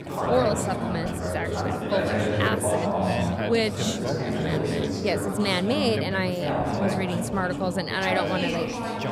oral supplements is actually folic acid mm-hmm. which is man-made yes it's man-made and i was reading some articles and, and i don't want to like